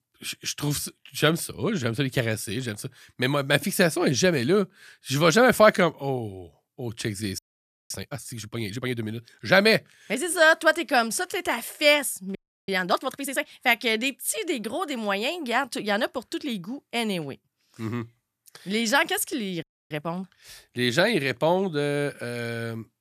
Je trouve ça. J'aime ça, j'aime ça les caresser. j'aime ça. Mais ma... ma fixation est jamais là. Je vais jamais faire comme Oh oh check des seins. Ah si, j'ai pas rien... j'ai pas gagné deux minutes. Jamais! Mais c'est ça, toi t'es comme ça, t'es ta fesse, mais il y en a d'autres qui vont te ses ça. Fait que des petits, des gros, des moyens, il y en a pour tous les goûts anyway. Mm-hmm. Les gens, qu'est-ce qu'ils y répondent? Les gens ils répondent euh, euh...